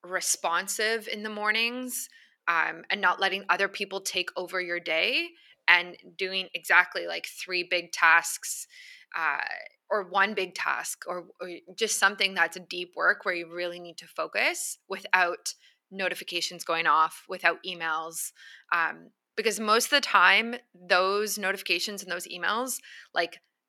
responsive in the mornings um, and not letting other people take over your day and doing exactly like three big tasks, uh, or one big task or, or just something that's a deep work where you really need to focus without notifications going off without emails um, because most of the time those notifications and those emails like